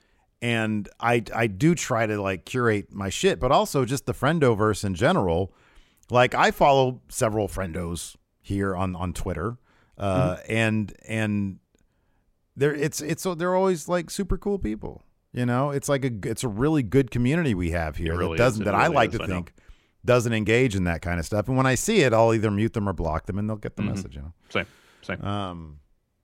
And I, I do try to like curate my shit, but also just the friendoverse in general. Like, I follow several friendos here on on Twitter. Uh, mm-hmm. and, and there it's, it's, so they're always like super cool people, you know, it's like a, it's a really good community we have here it that really doesn't, that do I do like it, to I think know. doesn't engage in that kind of stuff. And when I see it, I'll either mute them or block them and they'll get the mm-hmm. message, you know? Same, same. Um,